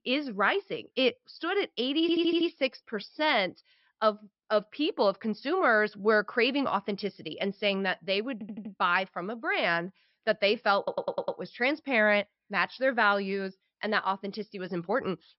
is rising. It stood at 86% of of people, of consumers were craving authenticity and saying that they would buy from a brand that they felt was transparent, matched their values, and that authenticity was important.